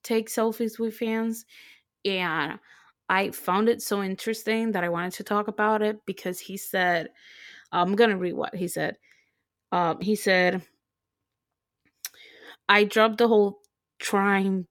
take selfies with fans and i found it so interesting that i wanted to talk about it because he said i'm gonna read what he said um, he said i dropped the whole Trying